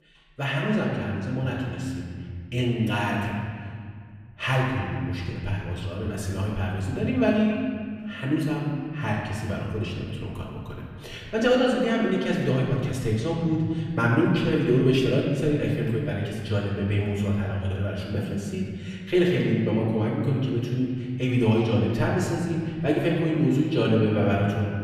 و هنوزم که هنوز ما نتونستیم اینقدر حل کنیم این مشکل پرواز را آره و های پروازی داریم ولی هنوزم، هر کسی برای خودش نمیتونه اون کارو بکنه من جواد آزادی هم این یکی از ویدیوهای پادکست اکسون بود ممنون که ویدیو رو به اشتراک بذارید اگه فهم کنید برای کسی جالب به موضوعات علاقه داره براشون بفرستید خیلی خیلی به ما کمک میکنه که بتونیم هی ویدیوهای جالب تر بسازیم و اگه فهم کنید موضوع جالبه و براتون